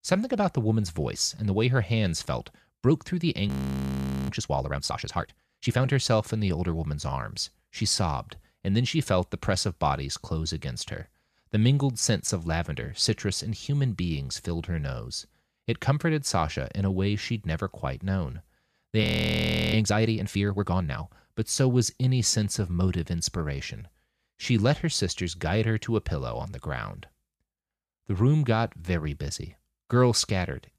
Something about the woman's voice and the way her hands felt broke through the anxious wall around Sasha's heart. She found herself in the older woman's arms. She sobbed, and then she felt the press of bodies close against her. The mingled scents of lavender, citrus, and human beings filled her nose. It comforted Sasha in a way she'd never quite known. The anxiety and fear were gone now, but so was any sense of motive inspiration. She let her sisters guide her to a pillow on the ground. The room got very busy. Girls scattered.